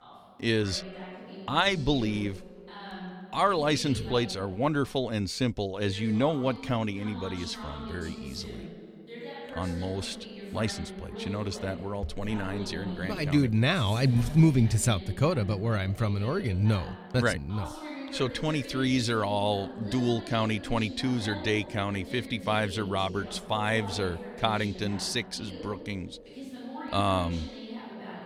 is i believe our license Dude. plates are wonderful and simple as you know what county anybody is from very easily on most license plates you notice that we're all 29s here in grand. County. i do it now i'm moving to south dakota but where i'm from in oregon no That's right no. So 23s are all dual county, 22s are day county, 55s are Roberts, 5s are Coddington, 6s is Brookings, um,